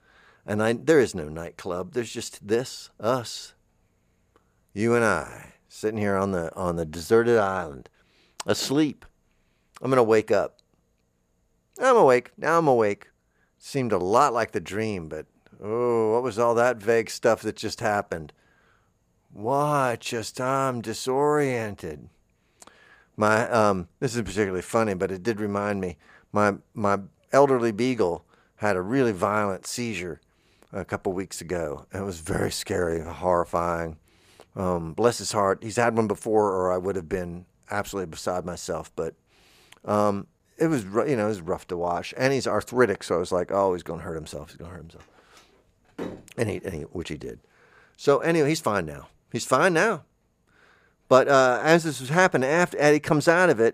And I, there is no nightclub. There's just this us, you and I, sitting here on the on the deserted island, asleep. I'm gonna wake up. I'm awake now. I'm awake. Seemed a lot like the dream, but oh, what was all that vague stuff that just happened? Watch, just I'm disoriented. My um, this is particularly funny, but it did remind me my my elderly beagle had a really violent seizure a couple weeks ago. And it was very scary, horrifying. Um, bless his heart, he's had one before, or I would have been absolutely beside myself. But um, it was you know it was rough to watch, and he's arthritic, so I was like, oh, he's gonna hurt himself. He's gonna hurt himself, and he, and he which he did. So anyway, he's fine now. He's fine now. but uh, as this was happened Eddie comes out of it